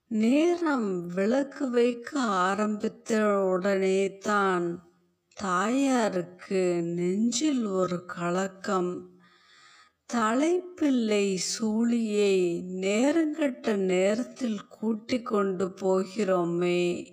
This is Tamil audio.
நேரம் விளக்கு வைக்க ஆரம்பித்த உடனே தான் தாயாருக்கு நெஞ்சில் ஒரு கலக்கம் தலைப்பிள்ளை சூழியை நேரங்கட்ட நேரத்தில் கூட்டிக் கொண்டு போகிறோமே